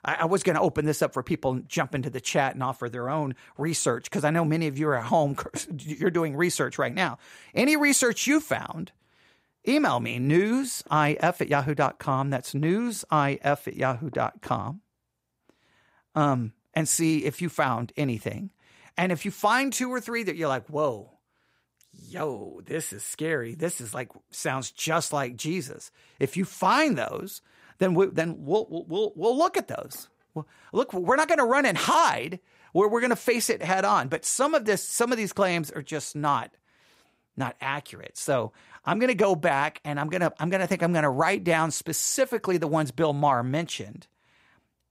I was going to open this up for people and jump into the chat and offer their own research, because I know many of you are at home, you're doing research right now. Any research you found, email me, newsif at yahoo.com. That's newsif at yahoo.com. Um, and see if you found anything. And if you find two or three that you're like, whoa, yo, this is scary. This is like, sounds just like Jesus. If you find those... Then we, then we'll, we'll we'll look at those. We'll, look, we're not going to run and hide. We're, we're going to face it head on. But some of this, some of these claims are just not not accurate. So I'm going to go back and I'm gonna, I'm gonna think I'm going to write down specifically the ones Bill Maher mentioned.